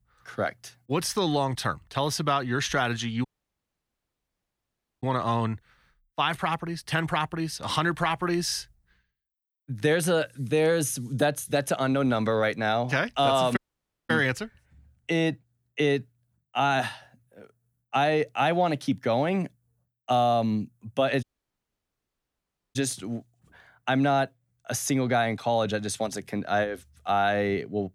correct what's the long term tell us about your strategy you wanna own five properties ten properties a hundred properties there's a there's that's that's an unknown number right now okay that's um, a fair answer it it uh, i i want to keep going um but it just i'm not a single guy in college, I just want to. Con- I I will